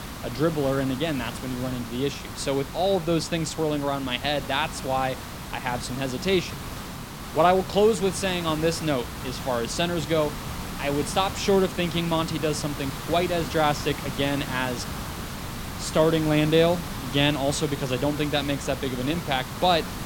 a dribbler and again that's when you run into the issue so with all of those things swirling around my head that's why i have some hesitation what i will close with saying on this note as far as centers go i would stop short of thinking monty does something quite as drastic again as starting landale again also because i don't think that makes that big of an impact but